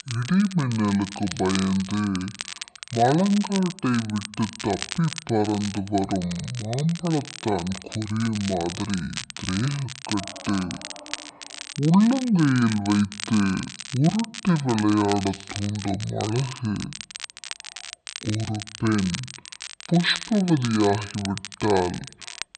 இடி மின்னலுக்கு பயந்து மலங்காட்டை விட்டு தப்பி பறந்து வரும் மாம்பழத்தான் குறிவு மாதிரி திரேகக்கட்டு உள்ளங்கையில் வைத்து உருட்டி விளையாட தூண்டும் அழகு ஒரு பெண் புஷ்பவதியாகிவிட்டால்